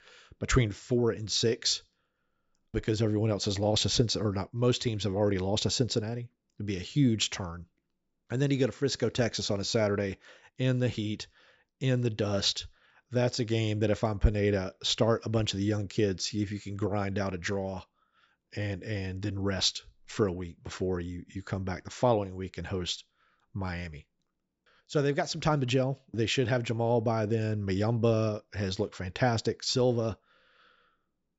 between four and six because everyone else has lost a Cincinnati or not. Most teams have already lost a Cincinnati. It'd be a huge turn. And then you go to Frisco, Texas on a Saturday in the heat, in the dust. That's a game that if I'm Panada, start a bunch of the young kids, see if you can grind out a draw and and then rest. For a week before you, you come back the following week and host Miami. So they've got some time to gel. They should have Jamal by then. Miyamba has looked fantastic. Silva,